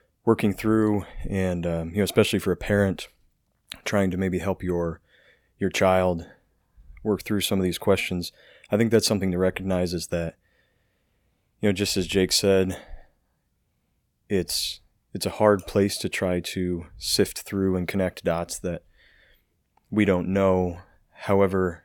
working through, and um, you know, especially for a parent trying to maybe help your, your child work through some of these questions, I think that's something to recognize is that, you know, just as Jake said, it's. It's a hard place to try to sift through and connect dots that we don't know. However,